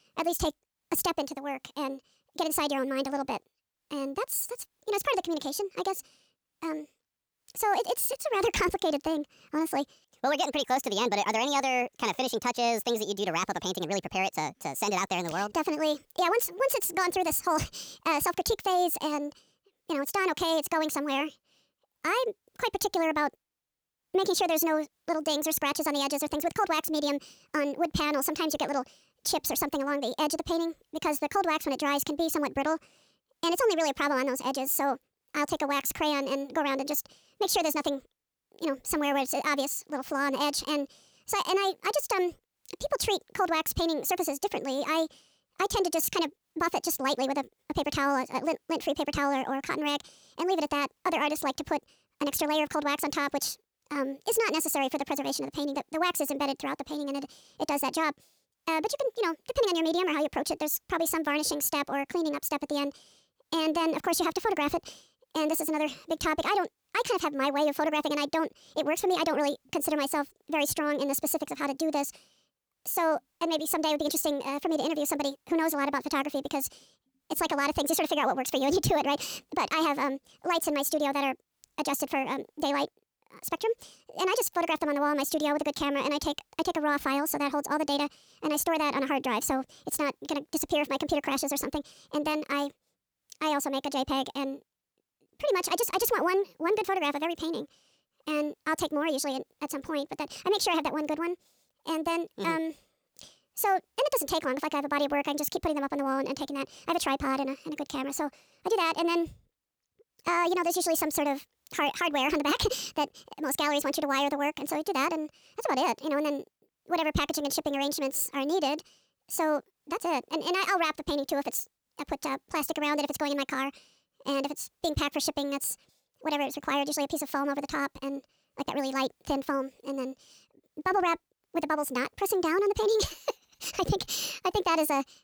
at least take a step into the work and get inside your own mind a little bit. And that's that's you know it's part of the communication, I guess. Um, so it, it's it's a rather complicated thing, honestly. Well, we're getting pretty close to the end, but are there any other kind of finishing touches, things that you do to wrap up a painting and really prepare it to to send it out there in the world? Definitely, yeah. Once once it's gone through this whole uh, self critique phase and you know it's done okay, it's going somewhere. I'm quite particular about making sure there's no little dings or scratches on the edges or things with cold wax medium on wood panels sometimes you get little chips or something along the edge of the painting because the cold wax when it dries can be somewhat brittle and it's only really a problem on those edges so i'll take a wax crayon and go around and just make sure there's nothing you know somewhere where it's an obvious little flaw on the edge and so i and i i just um people treat cold wax painting surfaces differently i I tend to just kind of buff it just lightly with a, a paper towel, a, a lint free paper towel or, or a cotton rag, and leave it at that. Other artists like to put an extra layer of cold wax on top, which um, is not necessary for the preservation of the painting. The the wax is embedded throughout the painting and it, it does that job. Uh, but you can, you know, depending on your medium or how you approach it, there's probably some varnishing step or cleaning up step at the end. And then, of course, you have to photograph it. And this is another big topic. I don't, I kind of have my way of photographing and I don't, it works for me. I don't really consider myself very strong in the specifics of how to do this. So, and maybe someday it would be interesting uh, for me to interview somebody who knows a lot about photography because it's like a lot of things. You sort of figure out what works for you and you do it, right? But I have um, lights in my studio that are, adjusted for um, daylight spectrum and I just photograph them on the wall in my studio with a good camera and I take I take a raw file so that holds all the data and I store that on a hard drive so it's not going to disappear if my computer crashes or something and then I I also make a jpeg and pretty much I just I just want one one good photograph of every painting and I'll take more usually in at some point, but that I make sure I have that one good one, and then mm-hmm. um, so and it doesn't take long. If like I have a body of work, I can just keep putting them up on the wall and, and taking that. I have a tripod and a and a good camera, so I do that, and then uh, you know there's usually some sort of hard hardware on the back that most galleries want you to wire the work, and so I do that, and that's about it, you know, and then. Whatever packaging and shipping arrangements are needed, so that's it. And and I I'll wrap the painting too if it's I put uh, plastic around it if it's going in my car, and if it's being packed for shipping, that's whatever is required. Usually a piece of foam over the top and like that really light thin foam, and then bubble wrap with the bubbles not pressing down on the painting. I think. I think that is a,